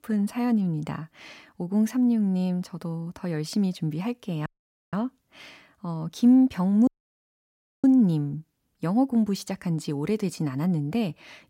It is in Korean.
사연입니다. 5036님, 저도 더 열심히 준비할게요. 어, 김병문 님. 영어 공부 시작한 지 오래되진 않았는데